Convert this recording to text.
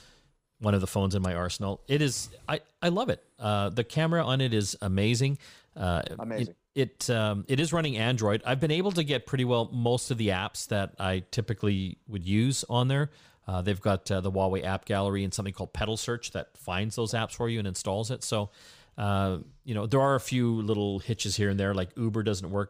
one of the phones in my arsenal it is i, I love it uh, the camera on it is amazing, uh, amazing. It it, um, it is running android i've been able to get pretty well most of the apps that i typically would use on there uh, they've got uh, the huawei app gallery and something called pedal search that finds those apps for you and installs it so uh, you know there are a few little hitches here and there like uber doesn't